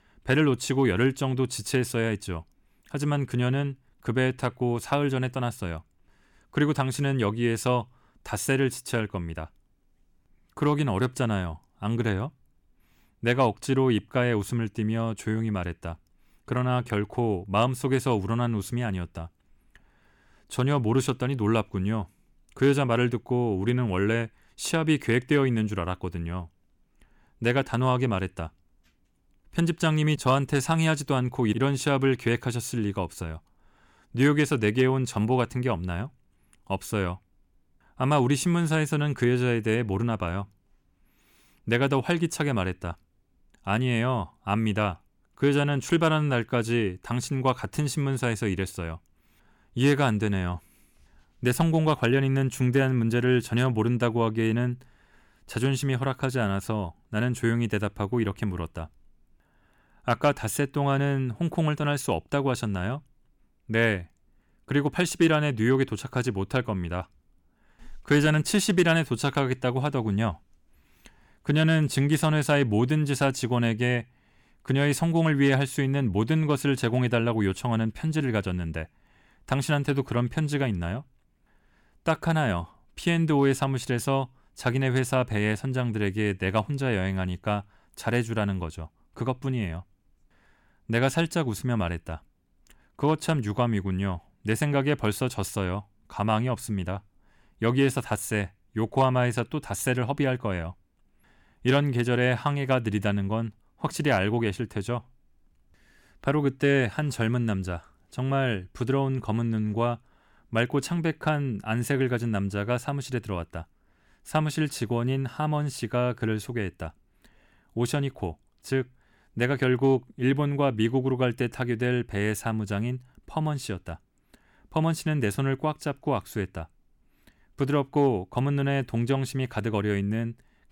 배를 놓치고 열흘 정도 지체했어야 했죠. 하지만 그녀는 그 배에 탔고 사흘 전에 떠났어요. 그리고 당신은 여기에서 닷새를 지체할 겁니다. 그러긴 어렵잖아요. 안 그래요? 내가 억지로 입가에 웃음을 띠며 조용히 말했다. 그러나 결코 마음속에서 우러난 웃음이 아니었다. 전혀 모르셨더니 놀랍군요. 그 여자 말을 듣고 우리는 원래 시합이 계획되어 있는 줄 알았거든요. 내가 단호하게 말했다. 편집장님이 저한테 상의하지도 않고 이런 시합을 계획하셨을 리가 없어요. 뉴욕에서 내게 온 전보 같은 게 없나요? 없어요. 아마 우리 신문사에서는 그 여자에 대해 모르나 봐요. 내가 더 활기차게 말했다. 아니에요. 압니다. 그 여자는 출발하는 날까지 당신과 같은 신문사에서 일했어요. 이해가 안 되네요. 내 성공과 관련 있는 중대한 문제를 전혀 모른다고 하기에는 자존심이 허락하지 않아서 나는 조용히 대답하고 이렇게 물었다. 아까 닷새 동안은 홍콩을 떠날 수 없다고 하셨나요? 네. 그리고 80일 안에 뉴욕에 도착하지 못할 겁니다. 그 여자는 70일 안에 도착하겠다고 하더군요. 그녀는 증기선 회사의 모든 지사 직원에게 그녀의 성공을 위해 할수 있는 모든 것을 제공해달라고 요청하는 편지를 가졌는데, 당신한테도 그런 편지가 있나요? 딱 하나요. P&O의 사무실에서 자기네 회사 배의 선장들에게 내가 혼자 여행하니까 잘해주라는 거죠. 그것뿐이에요. 내가 살짝 웃으며 말했다. 그거 참 유감이군요. 내 생각에 벌써 졌어요. 가망이 없습니다. 여기에서 다새 요코하마에서 또다새를 허비할 거예요. 이런 계절에 항해가 느리다는 건 확실히 알고 계실 테죠? 바로 그때 한 젊은 남자, 정말 부드러운 검은 눈과 맑고 창백한 안색을 가진 남자가 사무실에 들어왔다. 사무실 직원인 하먼 씨가 그를 소개했다. 오션이 코, 즉, 내가 결국 일본과 미국으로 갈때 타게 될 배의 사무장인 퍼먼 씨였다. 퍼먼 씨는 내 손을 꽉 잡고 악수했다. 부드럽고 검은 눈에 동정심이 가득 어려 있는